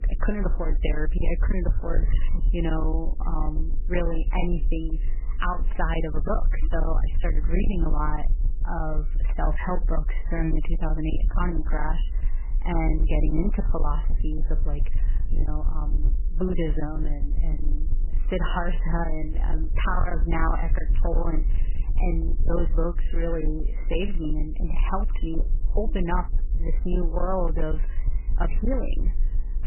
I couldn't afford therapy i couldn't afford you know um, really anything outside of a book so i started reading a lot of self-help books during the 2008 economy crash and getting into philosophies of like you know um, buddhism and, and siddhartha and um, power of now eckhart tolle and and those books really saved me and, and helped me open up this new world of of healing